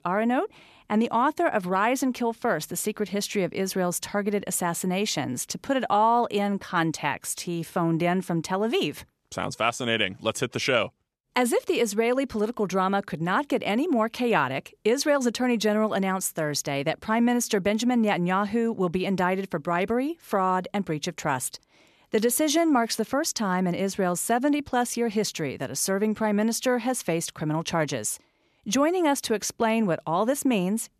Ahronot, and the author of Rise and Kill First The Secret History of Israel's Targeted Assassinations. To put it all in context, he phoned in from Tel Aviv. Sounds fascinating. Let's hit the show. As if the Israeli political drama could not get any more chaotic, Israel's Attorney General announced Thursday that Prime Minister Benjamin Netanyahu will be indicted for bribery, fraud, and breach of trust. The decision marks the first time in Israel's 70 plus year history that a serving prime minister has faced criminal charges. Joining us to explain what all this means